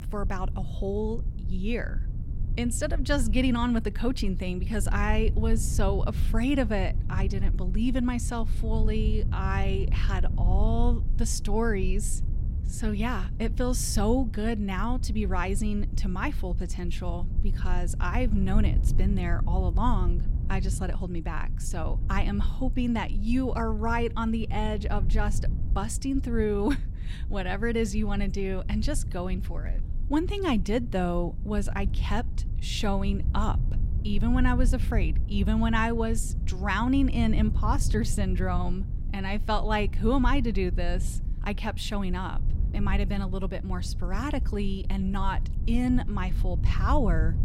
for about a whole year. Instead of just getting on with the coaching thing because I was so afraid of it, I didn't believe in myself fully. I had all the stories. So, yeah, it feels so good now to be rising to my full potential because I've known it. it's been there all along. I just let it hold me back. So, I am hoping that you are right on the edge of just busting through whatever it is you want to do and just going for it. One thing I did though was I kept showing up, even when I was afraid, even when I was drowning in imposter syndrome, and I felt like, who am I to do this? I kept showing up. It might have been a little bit more sporadically and not in my full power,